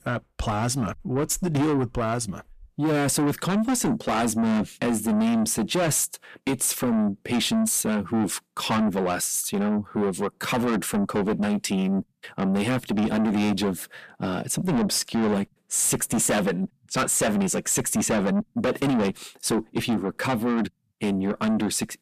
uh, plasma. What's the deal with plasma? yeah so with convalescent plasma as the name suggests it's from patients uh, who've convalesced you know who have recovered from covid-19 um, they have to be under the age of uh, something obscure like 67 it's not 70 it's like 67 but anyway so if you've recovered and you're under six,